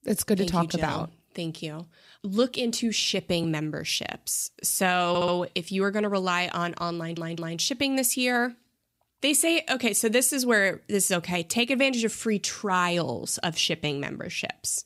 it's good Thank to talk you, about. Jim. Thank you. Look into shipping memberships. So if you are going to rely on online shipping this year, they say, okay, so this is where this is okay. Take advantage of free trials of shipping memberships.